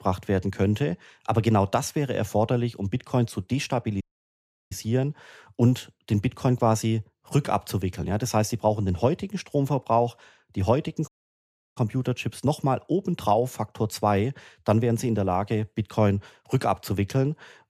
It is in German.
werden könnte. Aber genau das wäre erforderlich, um Bitcoin zu destabilisieren und den Bitcoin quasi rückabzuwickeln. Ja, das heißt, Sie brauchen den heutigen Stromverbrauch, die heutigen Computerchips nochmal obendrauf, Faktor 2, dann wären Sie in der Lage, Bitcoin rückabzuwickeln.